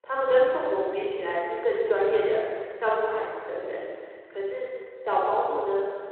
他们跟父母比起来是更专业的照顾孩子的人。可是。找保姆呢